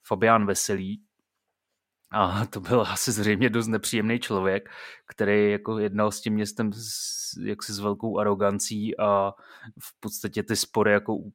Fabián Veselý. A to byl asi zřejmě dost nepříjemný člověk, který jako jednal s tím městem s, jaksi s velkou arogancí a v podstatě ty spory jako